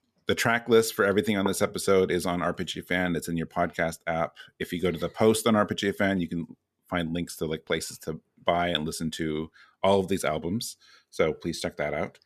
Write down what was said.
the track list for everything on this episode is on RPG Fan. It's in your podcast app. If you go to the post on RPG Fan, you can find links to like places to buy and listen to all of these albums. So please check that out.